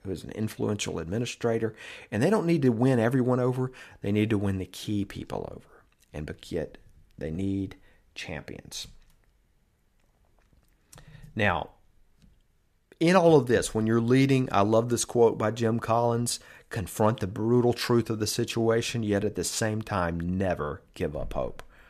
who is an influential administrator, and they don't need to win everyone over, they need to win the key people over. And but yet they need champions. Now, in all of this, when you're leading, I love this quote by Jim Collins. Confront the brutal truth of the situation, yet at the same time, never give up hope.